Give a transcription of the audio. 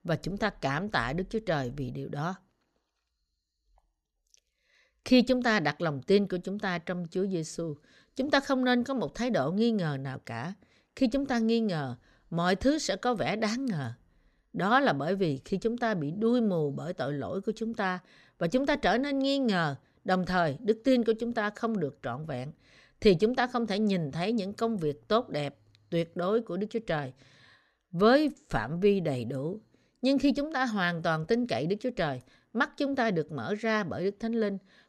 và chúng ta cảm tạ Đức Chúa Trời vì điều đó. Khi chúng ta đặt lòng tin của chúng ta trong Chúa Giêsu, chúng ta không nên có một thái độ nghi ngờ nào cả. Khi chúng ta nghi ngờ, mọi thứ sẽ có vẻ đáng ngờ. Đó là bởi vì khi chúng ta bị đuôi mù bởi tội lỗi của chúng ta và chúng ta trở nên nghi ngờ, đồng thời đức tin của chúng ta không được trọn vẹn, thì chúng ta không thể nhìn thấy những công việc tốt đẹp tuyệt đối của Đức Chúa Trời với phạm vi đầy đủ. Nhưng khi chúng ta hoàn toàn tin cậy Đức Chúa Trời, mắt chúng ta được mở ra bởi Đức Thánh Linh